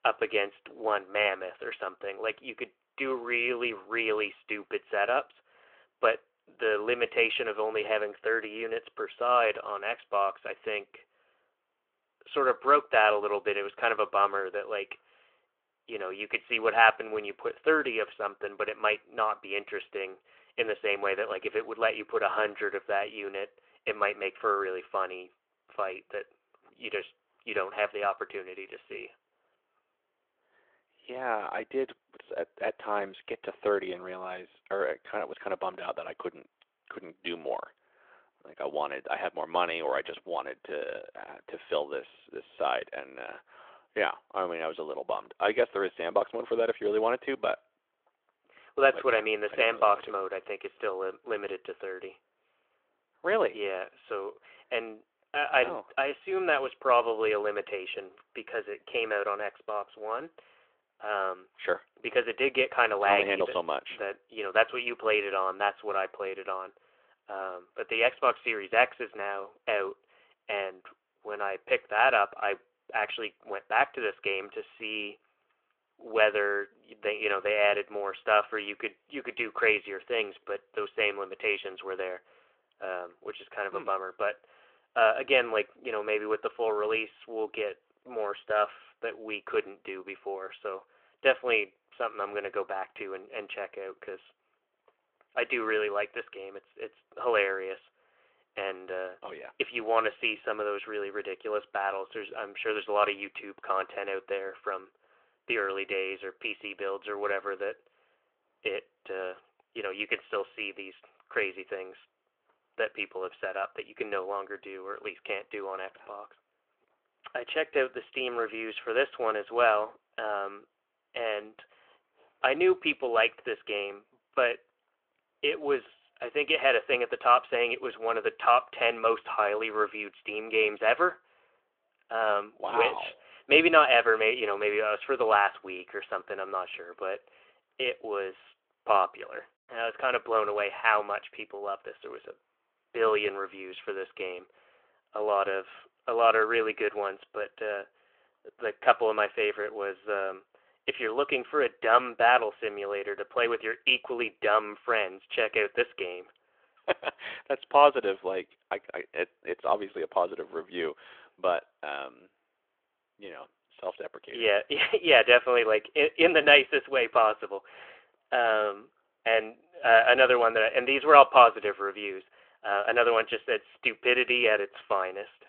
up against one mammoth or something. Like, you could do really, really stupid setups. But the limitation of only having 30 units per side on Xbox, I think, sort of broke that a little bit. It was kind of a bummer that, like, you know you could see what happened when you put 30 of something but it might not be interesting in the same way that like if it would let you put 100 of that unit it might make for a really funny fight that you just you don't have the opportunity to see. yeah i did at, at times get to 30 and realize or it kind of was kind of bummed out that i couldn't couldn't do more like i wanted i had more money or i just wanted to uh, to fill this this side and uh yeah i mean i was a little bummed i guess there is sandbox mode for that if you really wanted to but well that's but, yeah, what i mean the I sandbox really mode to. i think is still limited to 30 really yeah so and I, oh. I i assume that was probably a limitation because it came out on xbox one um sure because it did get kind of only handle that, so much that you know that's what you played it on that's what i played it on um but the xbox series x is now out and when i picked that up i actually went back to this game to see whether they you know they added more stuff or you could you could do crazier things, but those same limitations were there um, which is kind of hmm. a bummer. but uh again like you know, maybe with the full release we'll get more stuff that we couldn't do before. So definitely something I'm gonna go back to and and check out because I do really like this game. it's it's hilarious. And uh, oh, yeah. if you want to see some of those really ridiculous battles, there's I'm sure there's a lot of YouTube content out there from the early days or PC builds or whatever that it uh, you know you can still see these crazy things that people have set up that you can no longer do or at least can't do on Xbox. Yeah. I checked out the Steam reviews for this one as well, um, and I knew people liked this game, but. It was I think it had a thing at the top saying it was one of the top 10 most highly reviewed Steam games ever um wow. which maybe not ever maybe you know maybe it was for the last week or something I'm not sure but it was popular and I was kind of blown away how much people love this there was a billion reviews for this game a lot of a lot of really good ones but uh, the couple of my favorite was um if you're looking for a dumb battle simulator to play with your equally dumb friends check out this game that's positive like I, I, it, it's obviously a positive review but um, you know self-deprecating yeah yeah definitely like in, in the nicest way possible um, and uh, another one that I, and these were all positive reviews uh, another one just said stupidity at its finest